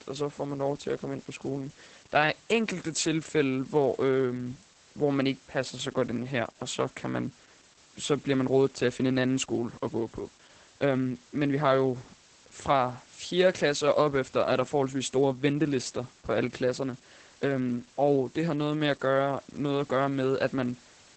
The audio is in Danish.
og så får man lov til at komme ind på skolen. Der er enkelte tilfælde, hvor øh, hvor man ikke passer så godt ind her, og så kan man, så bliver man råd til at finde en anden skole at gå på. Øh, men vi har jo. Fra 4. klasse og op efter er der forholdsvis store ventelister på alle klasserne. Øhm, og det har noget, med at gøre, noget at gøre med, at man